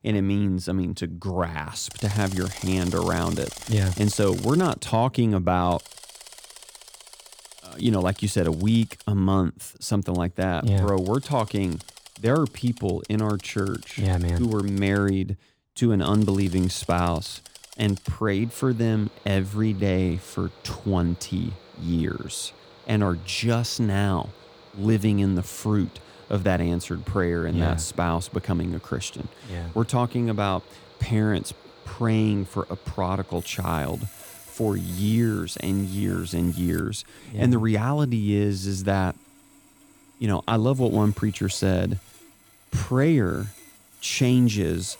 and it means, I mean, to grasp, to have your hand around it. Yeah. And so we're not talking about you know like you said a week a month something like that yeah. bro we're talking there are people in our church yeah, who were married to an unbelieving spouse and prayed for them every day for 20 years and are just now living in the fruit of that answered prayer and yeah. that spouse becoming a christian yeah. we're talking about parents praying for a prodigal child for years and years and years, yeah. and the reality is, is that, you know, I love what one preacher said: prayer changes